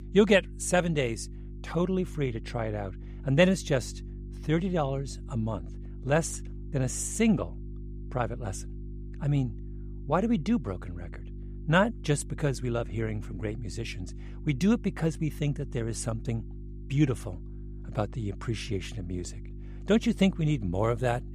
you'll get seven days totally free to try it out. And then it's just $30 a month, less than a single private lesson. I mean, why do we do Broken Record? Not just because we love hearing from great musicians, we do it because we think that there is something beautiful about the appreciation of music. Don't you think we need more of that